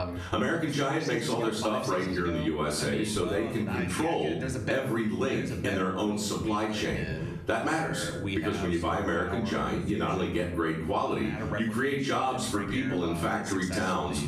American Giant makes all their stuff right here in the USA so they can control every link in their own supply chain. That matters because when you buy American Giant, you not only get great quality, you create jobs for people in factory towns